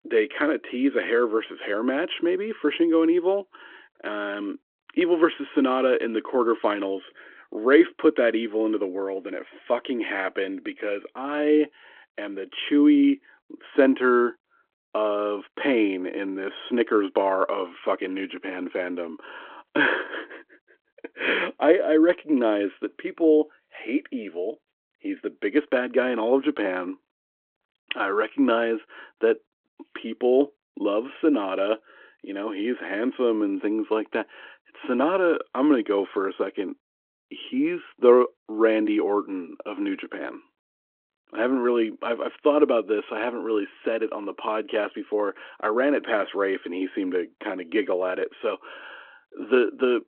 they kind of tease a hair versus hair match, maybe for Shingo and evil, um, evil versus Sonata in the quarterfinals. Rafe put that evil into the world and it fucking happened because I am the chewy center of pain in this Snickers bar of fucking new Japan fandom. I, I recognize that people hate evil. He's the biggest bad guy in all of Japan. I recognize that people love Sonata. You know, he's handsome and things like that. But Sonata, I'm going to go for a second. He's the Randy Orton of New Japan. I haven't really, I've, I've thought about this. I haven't really said it on the podcast before. I ran it past Rafe and he seemed to kind of giggle at it. So the, the,